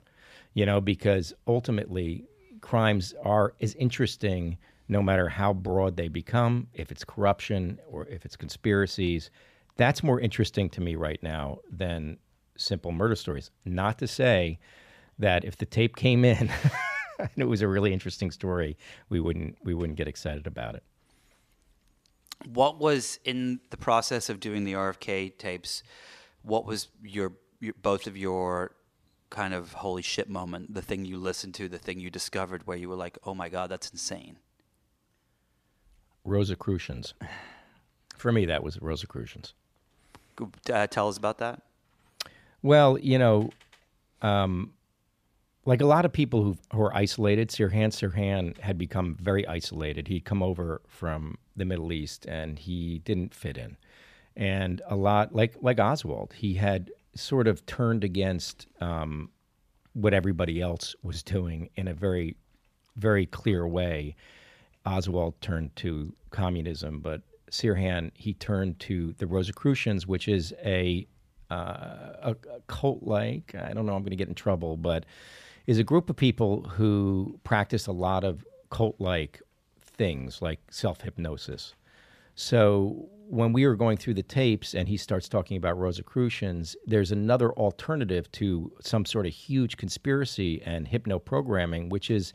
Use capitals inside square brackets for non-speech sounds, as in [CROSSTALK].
you know because ultimately, crimes are as interesting no matter how broad they become, if it's corruption or if it's conspiracies. That's more interesting to me right now than simple murder stories, not to say, that if the tape came in [LAUGHS] and it was a really interesting story, we wouldn't we wouldn't get excited about it. What was in the process of doing the RFK tapes? What was your, your both of your kind of holy shit moment? The thing you listened to, the thing you discovered where you were like, oh my God, that's insane? Rosicrucians. For me, that was Rosicrucians. Could, uh, tell us about that. Well, you know, um, like a lot of people who are isolated, Sirhan Sirhan had become very isolated. He'd come over from the Middle East and he didn't fit in. And a lot, like like Oswald, he had sort of turned against um, what everybody else was doing in a very, very clear way. Oswald turned to communism, but Sirhan, he turned to the Rosicrucians, which is a, uh, a, a cult like, I don't know, I'm going to get in trouble, but. Is a group of people who practice a lot of cult like things like self hypnosis. So, when we were going through the tapes and he starts talking about Rosicrucians, there's another alternative to some sort of huge conspiracy and hypnoprogramming, which is